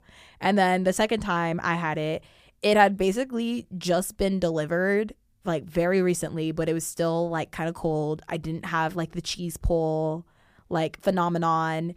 And then the second time I had it, it had basically just been delivered like very recently, but it was still like kind of cold. I didn't have like the cheese pull like phenomenon